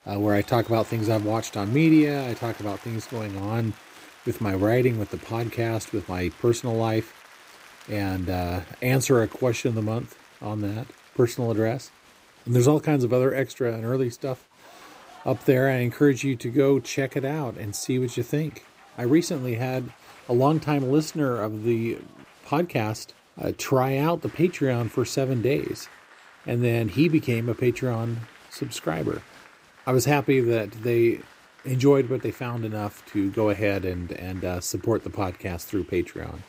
uh, where I talk about things I've watched on media. I talk about things going on with my writing, with the podcast, with my personal life, and uh, answer a question of the month on that personal address. And there's all kinds of other extra and early stuff. Up there, I encourage you to go check it out and see what you think. I recently had a longtime listener of the podcast uh, try out the Patreon for seven days and then he became a Patreon subscriber. I was happy that they enjoyed what they found enough to go ahead and and uh, support the podcast through Patreon.